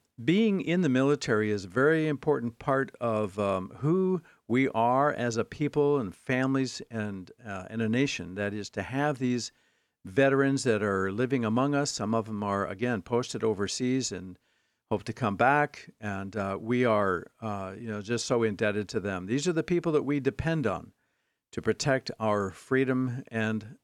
being in the military is a very important part of um, who we are as a people and families and, uh, and a nation that is to have these veterans that are living among us some of them are again posted overseas and hope to come back and uh, we are uh, you know just so indebted to them these are the people that we depend on to protect our freedom and